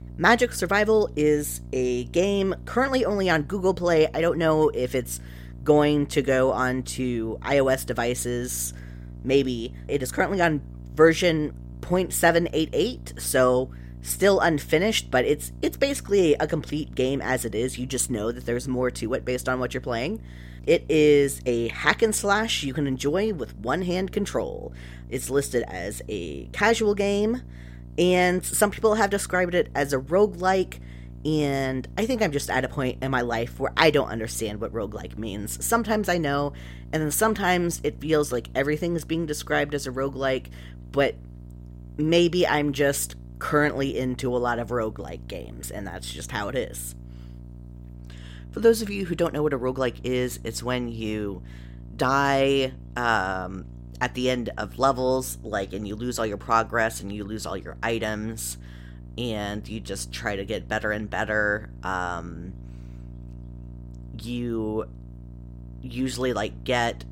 Magic Survival is a game currently only on Google Play. I don't know if it's going to go onto iOS devices. Maybe it is currently on version 0.788, so still unfinished, but it's it's basically a complete game as it is. You just know that there's more to it based on what you're playing. It is a hack and slash you can enjoy with one hand control. It's listed as a casual game. And some people have described it as a roguelike and I think I'm just at a point in my life where I don't understand what roguelike means. Sometimes I know, and then sometimes it feels like everything's being described as a roguelike, but maybe I'm just currently into a lot of roguelike games and that's just how it is. For those of you who don't know what a roguelike is, it's when you die, um, at the end of levels like and you lose all your progress and you lose all your items and you just try to get better and better um you usually like get